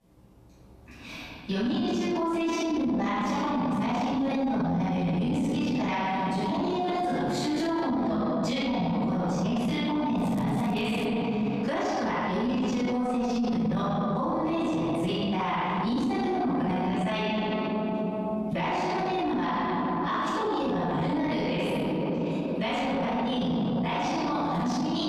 読売中高生新聞は社会の最新トレンドを学べるニュース記事から受験に役立つ学習情報など10代の心を刺激するコンテンツ満載です詳しくは読売中高生新聞のホームページやツイッター、インスタグラムをご覧ください。来週のテーマは秋といえばまるまるです。ラジオワイティーン、来週もお楽しみに